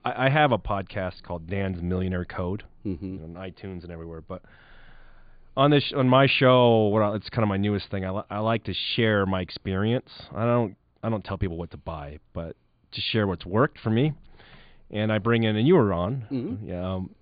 i, I have a podcast called dan's millionaire code mm-hmm. you know, on itunes and everywhere but on this sh- on my show what I, it's kind of my newest thing I, li- I like to share my experience i don't i don't tell people what to buy but to share what's worked for me and i bring in and you were on mm-hmm. yeah